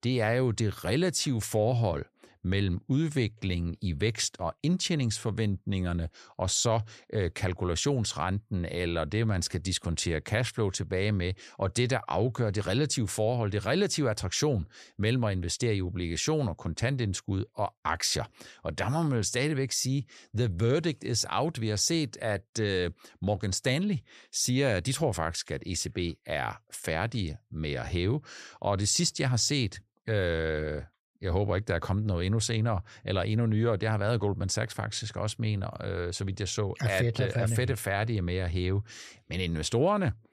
det er jo det relative forhold mellem udviklingen i vækst- og indtjeningsforventningerne, og så øh, kalkulationsrenten, eller det, man skal diskontere cashflow tilbage med, og det, der afgør det relative forhold, det relative attraktion, mellem at investere i obligationer, kontantindskud og aktier. Og der må man jo stadigvæk sige, the verdict is out. Vi har set, at øh, Morgan Stanley siger, at de tror faktisk, at ECB er færdige med at hæve. Og det sidste, jeg har set, øh, jeg håber ikke, der er kommet noget endnu senere eller endnu nyere. Det har været, at Goldman Sachs faktisk også mener, øh, så vidt jeg så, at fedtet er, fedt færdige. er fedt færdige med at hæve. Men investorerne,